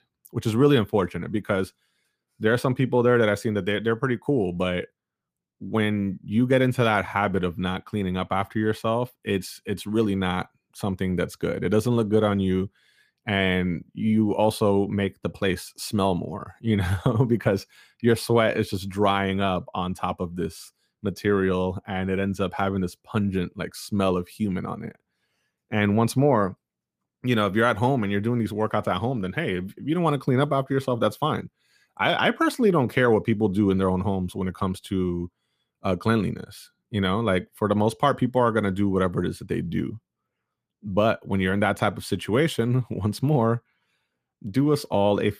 which is really unfortunate because there are some people there that I've seen that they they're pretty cool but when you get into that habit of not cleaning up after yourself, it's it's really not something that's good. It doesn't look good on you. And you also make the place smell more, you know, because your sweat is just drying up on top of this material and it ends up having this pungent like smell of human on it. And once more, you know, if you're at home and you're doing these workouts at home, then hey, if, if you don't want to clean up after yourself, that's fine. I, I personally don't care what people do in their own homes when it comes to uh, cleanliness, you know, like for the most part, people are going to do whatever it is that they do. But when you're in that type of situation, once more, do us all a